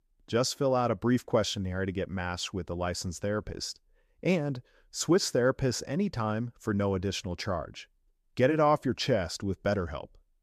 just fill out a brief questionnaire to get matched with a licensed therapist and switch therapists anytime for no additional charge get it off your chest with betterhelp